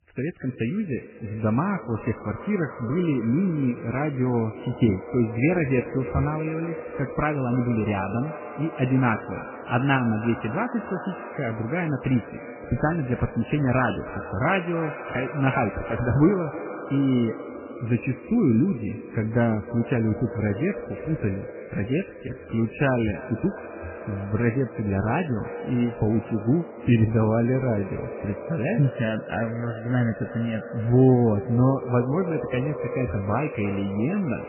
В Советском Союзе в домах, во всех квартирах были линии радиосетей. То есть две розетки устанавливались. Как правило, они были рядом и одинаковые одна на 220 классическая другая на 30 специально для подключения радио потому что радио на хайпе тогда было и зачастую люди когда включали утюг в розетку путали розетки включали утюг в розетку для радио и по утюгу передавали радио. Представляешь? В смысле? А, а у него же динамика-то нет. Вот. Но, возможно, это, конечно, какая-то байка и легенда,